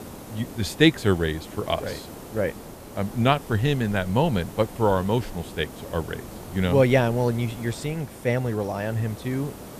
you, the stakes are raised for us right, right. Um, not for him in that moment but for our emotional stakes are raised you know well yeah well, and well you you're seeing family rely on him too